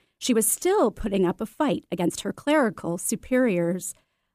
she was still putting up a fight against her clerical superiors.